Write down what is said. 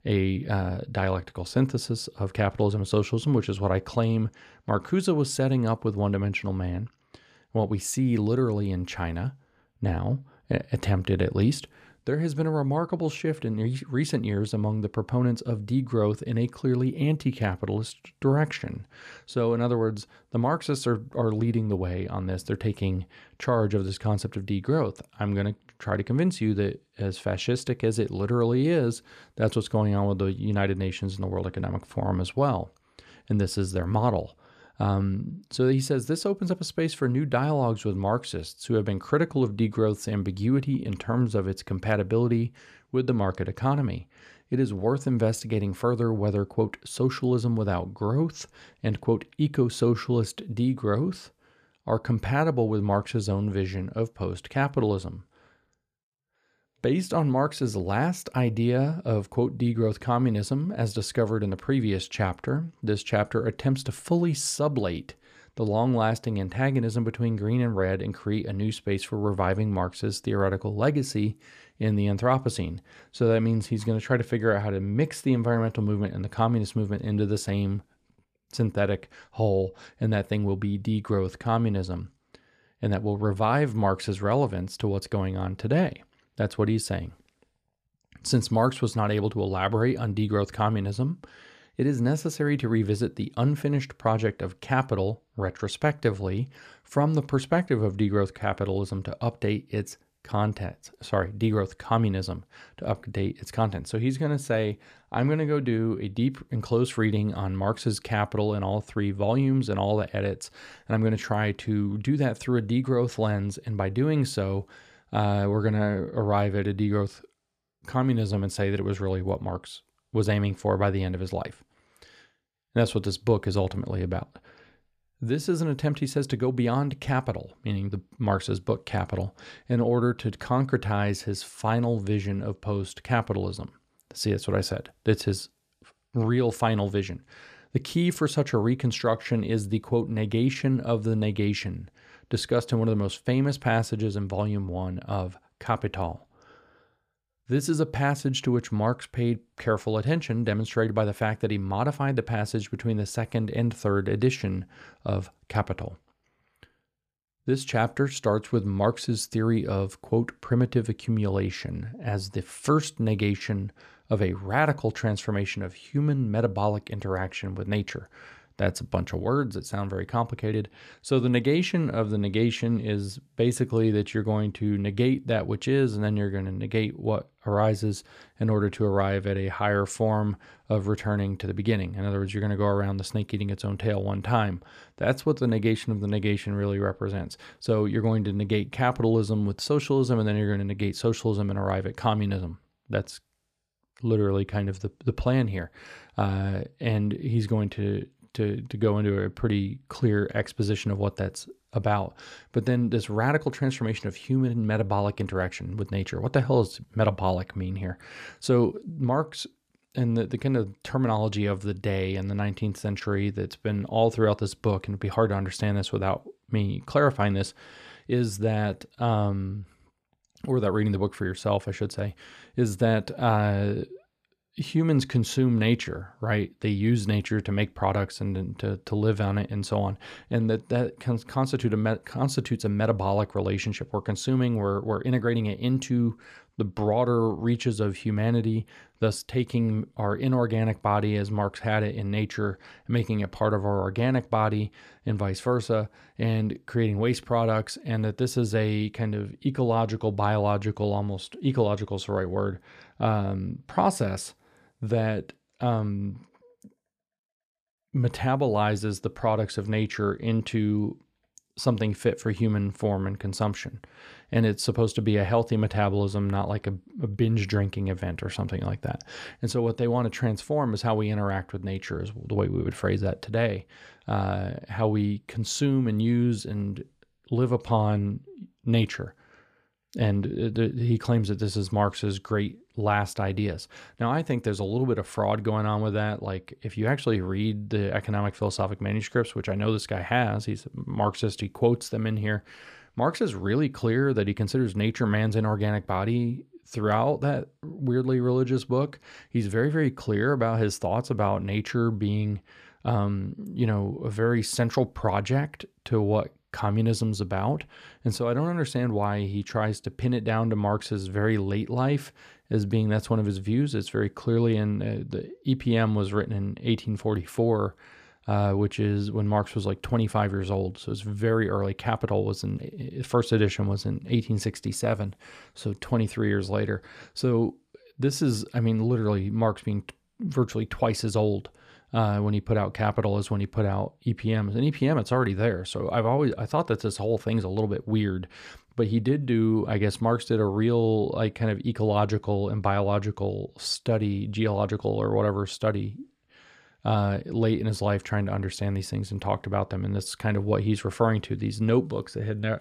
a uh, dialectical synthesis of capitalism and socialism, which is what I claim Marcuse was setting up with one dimensional man, what we see literally in China now, a- attempted at least. There has been a remarkable shift in re- recent years among the proponents of degrowth in a clearly anti capitalist direction. So, in other words, the Marxists are, are leading the way on this. They're taking charge of this concept of degrowth. I'm going to try to convince you that, as fascistic as it literally is, that's what's going on with the United Nations and the World Economic Forum as well. And this is their model. Um, so he says this opens up a space for new dialogues with marxists who have been critical of degrowth's ambiguity in terms of its compatibility with the market economy it is worth investigating further whether quote, socialism without growth and quote, eco-socialist degrowth are compatible with marx's own vision of post-capitalism Based on Marx's last idea of, quote, degrowth communism, as discovered in the previous chapter, this chapter attempts to fully sublate the long lasting antagonism between green and red and create a new space for reviving Marx's theoretical legacy in the Anthropocene. So that means he's going to try to figure out how to mix the environmental movement and the communist movement into the same synthetic whole, and that thing will be degrowth communism. And that will revive Marx's relevance to what's going on today that's what he's saying since marx was not able to elaborate on degrowth communism it is necessary to revisit the unfinished project of capital retrospectively from the perspective of degrowth capitalism to update its contents sorry degrowth communism to update its content so he's going to say i'm going to go do a deep and close reading on marx's capital in all three volumes and all the edits and i'm going to try to do that through a degrowth lens and by doing so uh, we're going to arrive at a degrowth communism and say that it was really what Marx was aiming for by the end of his life. And that's what this book is ultimately about. This is an attempt, he says, to go beyond Capital, meaning the Marx's book Capital, in order to concretize his final vision of post-capitalism. See, that's what I said. That's his real final vision. The key for such a reconstruction is the quote negation of the negation. Discussed in one of the most famous passages in Volume 1 of Capital. This is a passage to which Marx paid careful attention, demonstrated by the fact that he modified the passage between the second and third edition of Capital. This chapter starts with Marx's theory of, quote, primitive accumulation as the first negation of a radical transformation of human metabolic interaction with nature. That's a bunch of words that sound very complicated. So, the negation of the negation is basically that you're going to negate that which is, and then you're going to negate what arises in order to arrive at a higher form of returning to the beginning. In other words, you're going to go around the snake eating its own tail one time. That's what the negation of the negation really represents. So, you're going to negate capitalism with socialism, and then you're going to negate socialism and arrive at communism. That's literally kind of the, the plan here. Uh, and he's going to to to go into a pretty clear exposition of what that's about. But then this radical transformation of human and metabolic interaction with nature. What the hell does metabolic mean here? So Marx and the, the kind of terminology of the day in the 19th century that's been all throughout this book, and it'd be hard to understand this without me clarifying this, is that um, or that reading the book for yourself, I should say, is that uh Humans consume nature, right? They use nature to make products and, and to, to live on it and so on. And that, that can constitute a met, constitutes a metabolic relationship. We're consuming, we're, we're integrating it into the broader reaches of humanity, thus, taking our inorganic body as Marx had it in nature, and making it part of our organic body and vice versa, and creating waste products. And that this is a kind of ecological, biological, almost ecological is the right word, um, process that um, metabolizes the products of nature into something fit for human form and consumption and it's supposed to be a healthy metabolism not like a, a binge drinking event or something like that and so what they want to transform is how we interact with nature is the way we would phrase that today uh, how we consume and use and live upon nature and it, it, he claims that this is Marx's great last ideas. Now, I think there's a little bit of fraud going on with that. Like, if you actually read the economic philosophic manuscripts, which I know this guy has, he's a Marxist, he quotes them in here. Marx is really clear that he considers nature man's inorganic body throughout that weirdly religious book. He's very, very clear about his thoughts about nature being, um, you know, a very central project to what. Communism's about. And so I don't understand why he tries to pin it down to Marx's very late life as being that's one of his views. It's very clearly in uh, the EPM was written in 1844, uh, which is when Marx was like 25 years old. So it's very early. Capital was in, first edition was in 1867, so 23 years later. So this is, I mean, literally Marx being t- virtually twice as old. Uh, when he put out capital is when he put out EPMs and EPM it's already there. so I've always I thought that this whole thing is a little bit weird, but he did do I guess Marx did a real like kind of ecological and biological study, geological or whatever study uh, late in his life trying to understand these things and talked about them and this is kind of what he's referring to these notebooks that had